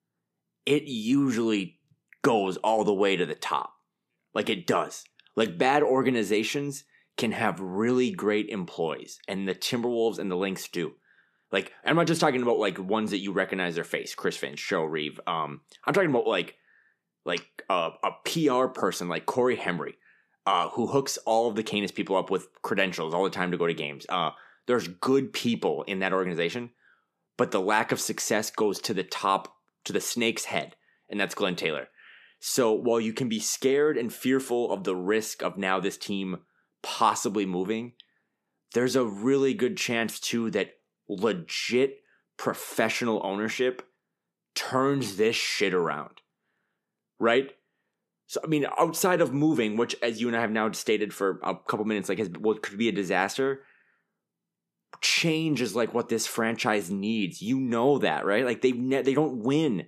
it usually goes all the way to the top like it does like bad organizations can have really great employees and the timberwolves and the lynx do like i'm not just talking about like ones that you recognize their face chris finch Cheryl reeve um i'm talking about like like uh, a pr person like corey Hemry uh who hooks all of the canis people up with credentials all the time to go to games uh there's good people in that organization but the lack of success goes to the top to the snake's head and that's glenn taylor so, while you can be scared and fearful of the risk of now this team possibly moving, there's a really good chance too that legit professional ownership turns this shit around. Right? So, I mean, outside of moving, which as you and I have now stated for a couple minutes, like what well, could be a disaster, change is like what this franchise needs. You know that, right? Like, ne- they don't win